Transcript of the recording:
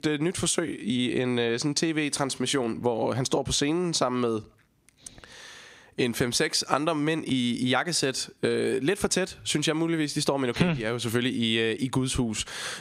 et nyt forsøg I en sådan en tv-transmission Hvor han står på scenen sammen med En 5-6 andre mænd I, i jakkesæt øh, Lidt for tæt, synes jeg muligvis De står, men okay, hmm. de er jo selvfølgelig i, i guds hus